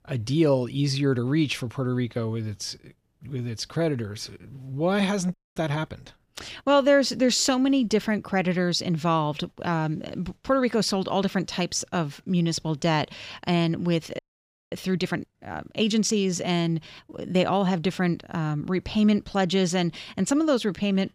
a deal easier to reach for Puerto Rico with its, with its creditors. Why hasn't that happened? well there's, there's so many different creditors involved um, puerto rico sold all different types of municipal debt and with through different uh, agencies and they all have different um, repayment pledges and, and some of those repayment